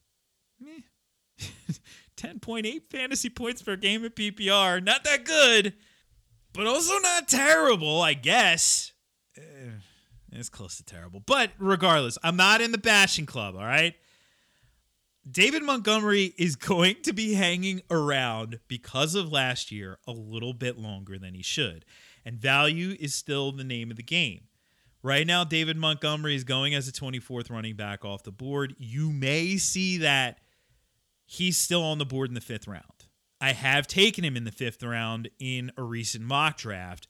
Eh. 10.8 fantasy points per game of PPR. Not that good, but also not terrible, I guess. It's close to terrible. But regardless, I'm not in the bashing club, all right? David Montgomery is going to be hanging around because of last year a little bit longer than he should. And value is still the name of the game. Right now, David Montgomery is going as a 24th running back off the board. You may see that he's still on the board in the fifth round. I have taken him in the fifth round in a recent mock draft.